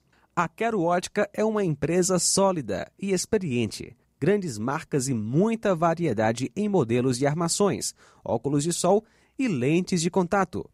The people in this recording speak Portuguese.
A Quero Ótica é uma empresa sólida e experiente. Grandes marcas e muita variedade em modelos de armações, óculos de sol e lentes de contato.